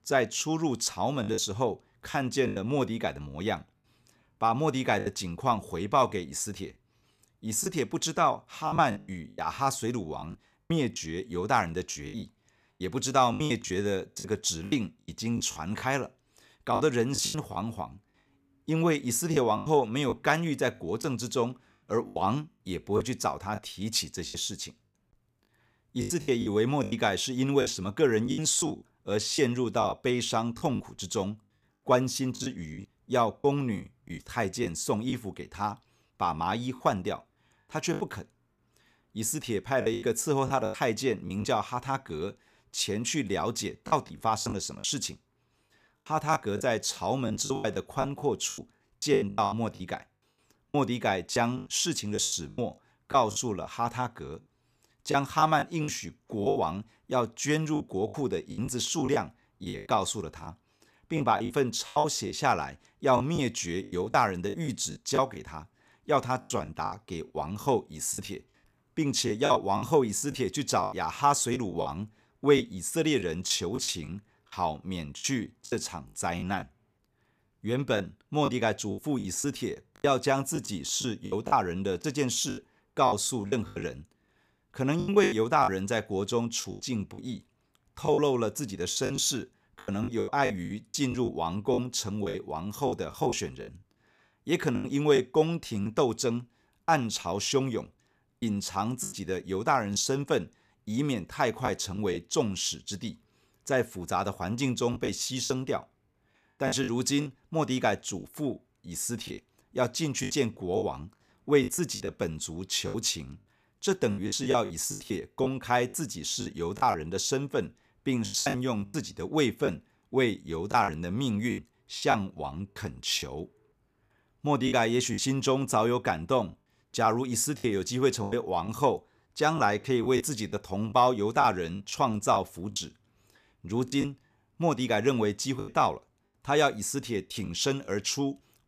在出入朝门的时候，看见了莫迪改的模样，把莫迪改的景况回报给以斯帖。以斯帖不知道哈曼与亚哈水鲁王灭绝犹大人的决议。也不知道灭绝的这个指令已经传开了，搞得人心惶惶。因为以斯帖王后没有干预在国政之中，而王也不会去找她提起这些事情。以斯帖以为莫迪改是因为什么个人因素而陷入到悲伤痛苦之中，关心之余要宫女与太监送衣服给他，把麻衣换掉，他却不肯。以斯帖派了一个伺候他的太监，名叫哈塔格。前去了解到底发生了什么事情。哈塔格在朝门之外的宽阔处见到莫迪改，莫迪改将事情的始末告诉了哈塔格，将哈曼应许国王要捐入国库的银子数量也告诉了他，并把一份抄写下来要灭绝犹大人的谕旨交给他，要他转达给王后以斯帖，并且要王后以斯帖去找亚哈水鲁王。为以色列人求情，好免去这场灾难。原本，莫迪改嘱咐以斯帖不要将自己是犹大人的这件事告诉任何人。可能因为犹大人在国中处境不易，透露了自己的身世，可能有碍于进入王宫成为王后的候选人；也可能因为宫廷斗争暗潮汹涌，隐藏自己的犹大人身份。以免太快成为众矢之的，在复杂的环境中被牺牲掉。但是如今，莫迪改祖父以斯帖要进去见国王，为自己的本族求情，这等于是要以斯帖公开自己是犹大人的身份，并善用自己的位分为犹大人的命运向王恳求。莫迪改也许心中早有感动，假如以斯帖有机会成为王后。将来可以为自己的同胞犹大人创造福祉。如今，莫迪改认为机会到了，他要以斯帖挺身而出